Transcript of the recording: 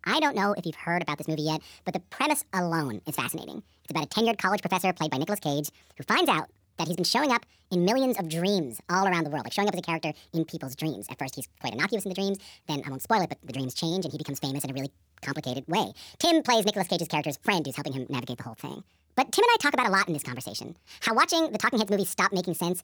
I don't know if you've heard about this movie yet, but the premise alone is fascinating. It's about a tenured college professor played by Nicolas Cage who finds out that he's been showing up. In millions of dreams all around the world, like showing up as a character in people's dreams. At first, he's quite innocuous in the dreams. Then I won't spoil it, but the dreams change and he becomes famous in a really complicated way. Tim plays Nicolas Cage's character's friend who's helping him navigate the whole thing. But Tim and I talk about a lot in this conversation how watching the Talking Heads movie Stop Making Sense